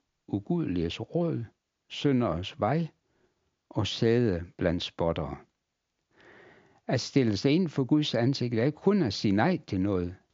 ugudeliges råd, sønderes vej og sæde blandt spottere at stille sig ind for Guds ansigt er ikke kun at sige nej til noget.